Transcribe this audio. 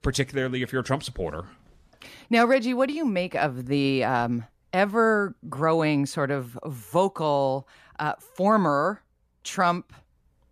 particularly if you're a Trump supporter. Now Reggie, what do you make of the um, ever growing sort of vocal uh, former Trump